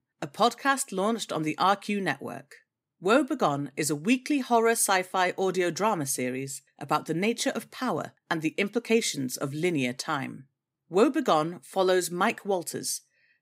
a podcast launched on the RQ Network. Woe Begone is a weekly horror sci fi audio drama series about the nature of power and the implications of linear time. Woe Begone follows Mike Walters.